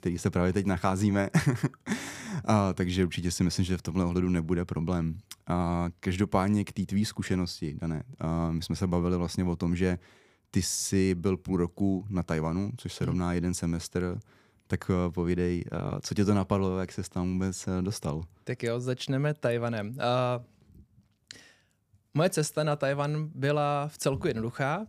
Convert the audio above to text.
se právě teď nacházíme. A, takže určitě si myslím, že v tomhle ohledu nebude problém. A, každopádně k té tvý zkušenosti, Dané, my jsme se bavili vlastně o tom, že ty jsi byl půl roku na Tajvanu, což se hmm. rovná jeden semestr, tak povidej, co tě to napadlo, jak se tam vůbec dostal. Tak jo, začneme Tajvanem. Uh, moje cesta na Tajvan byla v celku jednoduchá,